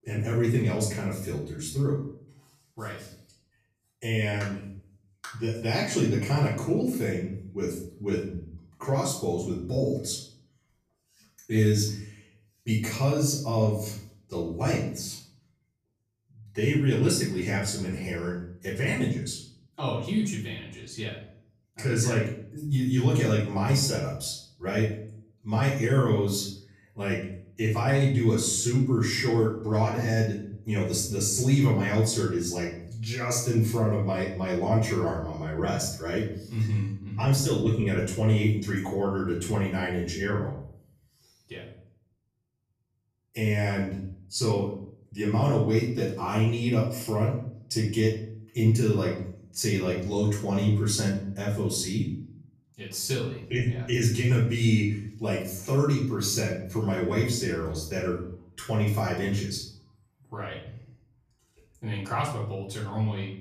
and everything else kind of filters through. Right. And. The, the actually the kind of cool thing with with crossbows with bolts is because of the lengths, they realistically have some inherent advantages. Oh huge advantages, yeah. Because be like you, you look at like my setups, right? My arrows, like if I do a super short broadhead you know, the, the sleeve of my outsert is like just in front of my, my launcher arm on my rest. Right. Mm-hmm, mm-hmm. I'm still looking at a 28 and three quarter to 29 inch arrow. Yeah. And so the amount of weight that I need up front to get into like, say like low 20% FOC it's silly is, Yeah, is going to be like 30% for my wife's arrows that are 25 inches. Right. And then crossbow bolts are normally